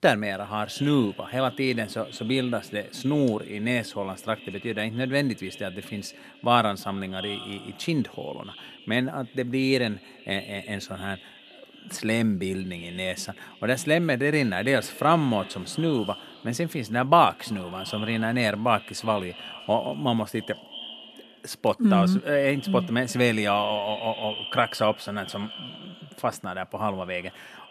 har snuva, hela tiden så, så bildas det snor i näshålan trakter. Det betyder inte nödvändigtvis att det finns varansamlingar i, i kindhålorna, men att det blir en, en sån här slembildning i näsan. Och det slemmet rinner dels framåt som snuva, men sen finns det där baksnuvan som rinner ner bak i svalget och man måste inte spotta, och, mm. äh, inte spotta men svälja och, och, och, och kraxa upp så där som fastnar där på halva vägen.